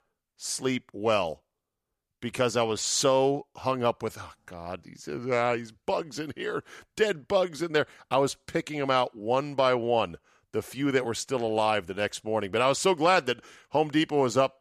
sleep well because i was so hung up with oh god these, these bugs in here dead bugs in there i was picking them out one by one the few that were still alive the next morning but i was so glad that home depot was up